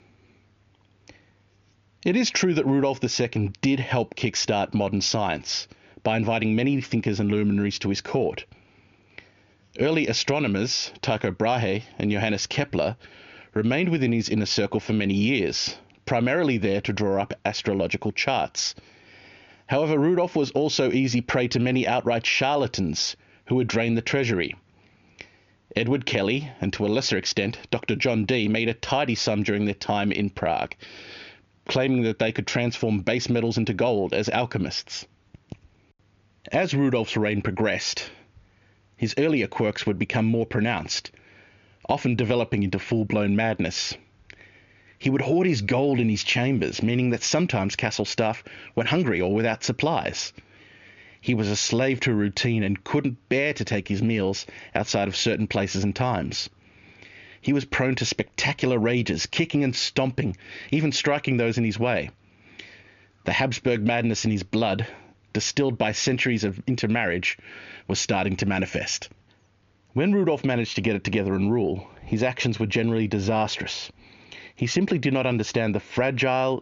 It is true that Rudolf II did help kickstart modern science by inviting many thinkers and luminaries to his court. Early astronomers, Tycho Brahe and Johannes Kepler, remained within his inner circle for many years, primarily there to draw up astrological charts. However, Rudolf was also easy prey to many outright charlatans who would drain the treasury. Edward Kelly, and to a lesser extent, Dr. John Dee, made a tidy sum during their time in Prague, claiming that they could transform base metals into gold as alchemists. As Rudolf's reign progressed, his earlier quirks would become more pronounced, often developing into full blown madness. He would hoard his gold in his chambers, meaning that sometimes Castle Staff went hungry or without supplies. He was a slave to routine and couldn't bear to take his meals outside of certain places and times. He was prone to spectacular rages, kicking and stomping, even striking those in his way. The Habsburg madness in his blood, distilled by centuries of intermarriage, was starting to manifest. When Rudolf managed to get it together and rule, his actions were generally disastrous. He simply did not understand the fragile